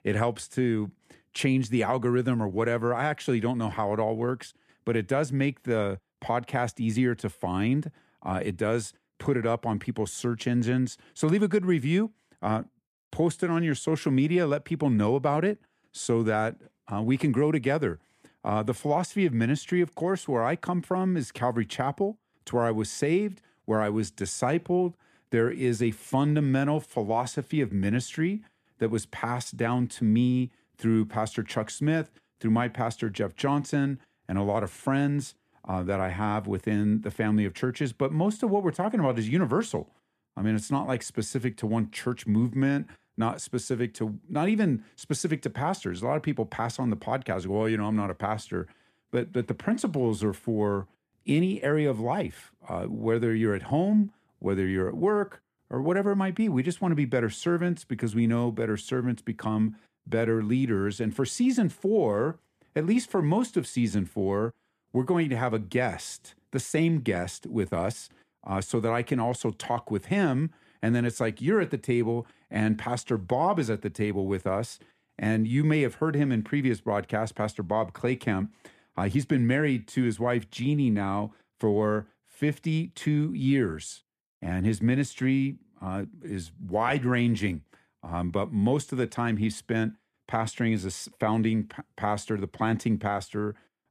It helps to change the algorithm or whatever. I actually don't know how it all works, but it does make the podcast easier to find. Uh, it does put it up on people's search engines. So leave a good review, uh, post it on your social media, let people know about it so that uh, we can grow together. Uh, the philosophy of ministry of course where i come from is calvary chapel to where i was saved where i was discipled there is a fundamental philosophy of ministry that was passed down to me through pastor chuck smith through my pastor jeff johnson and a lot of friends uh, that i have within the family of churches but most of what we're talking about is universal i mean it's not like specific to one church movement not specific to, not even specific to pastors. A lot of people pass on the podcast. Well, you know, I'm not a pastor, but but the principles are for any area of life, uh, whether you're at home, whether you're at work, or whatever it might be. We just want to be better servants because we know better servants become better leaders. And for season four, at least for most of season four, we're going to have a guest, the same guest with us, uh, so that I can also talk with him. And then it's like you're at the table, and Pastor Bob is at the table with us. And you may have heard him in previous broadcasts, Pastor Bob Claycamp. Uh, he's been married to his wife Jeannie now for 52 years, and his ministry uh, is wide ranging. Um, but most of the time, he spent pastoring as a founding pastor, the planting pastor